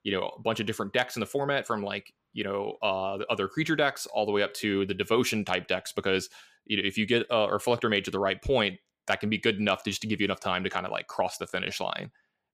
you know a bunch of different decks in the format from like you know uh, the other creature decks all the way up to the devotion type decks because you know if you get a reflector mage at the right point that can be good enough to just to give you enough time to kind of like cross the finish line